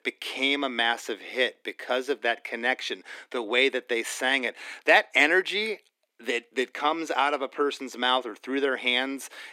became a massive hit because of that connection, the way that they sang it. That energy. That, that comes out of a person's mouth or through their hands